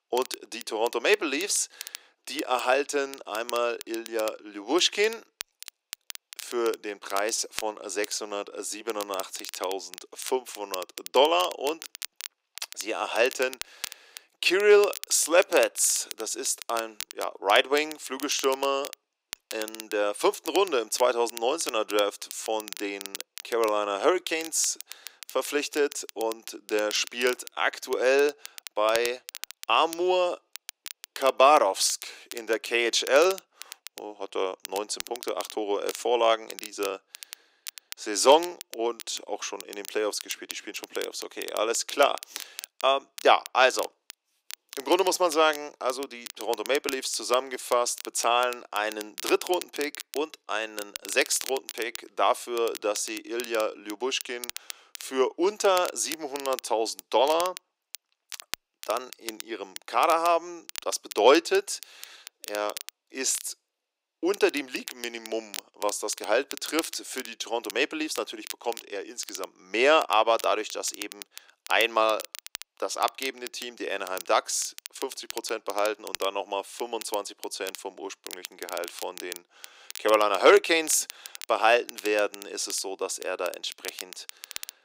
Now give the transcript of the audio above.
Und die Toronto Maple Leafs, die erhalten einmal Ilya Lewuschkin für den Preis von 687.500 Dollar. Und sie erhalten Kirill Slappets. das ist ein ja, Right Wing Flügelstürmer. In der fünften Runde im 2019er Draft von den Carolina Hurricanes verpflichtet und der spielt aktuell bei Amur Kabarovsk in der KHL. Oh, hat er 19 Punkte, 8 Tore, 11 Vorlagen in dieser Saison und auch schon in den Playoffs gespielt. Die spielen schon Playoffs, okay, alles klar. Ähm, ja, also. Im Grunde muss man sagen, also die Toronto Maple Leafs zusammengefasst bezahlen einen drittrunden Pick und einen sechstrunden Pick dafür, dass sie Ilya Lyubushkin für unter 700.000 Dollar dann in ihrem Kader haben. Das bedeutet, er ist unter dem League-Minimum, was das Gehalt betrifft, für die Toronto Maple Leafs. Natürlich bekommt er insgesamt mehr, aber dadurch, dass eben einmal. Das abgebende Team, die Anaheim Ducks, 50% behalten und dann nochmal 25% vom ursprünglichen Gehalt von den Carolina Hurricanes behalten werden, ist es so, dass er da entsprechend